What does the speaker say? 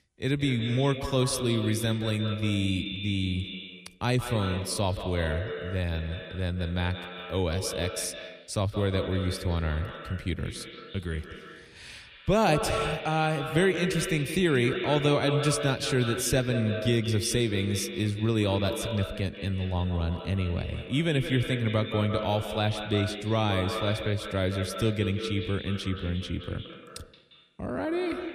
it'll be, be more closely resembling the the iphone software than than the mac os x software that we're used to on our computers agree but uh, very interesting theory, although I'm just not sure that seven gigs of savings is really all that significant in the long run anyway. Even if you're thinking about going to all flash-based drives, flash-based drives are still getting cheaper and cheaper and cheaper. All righty.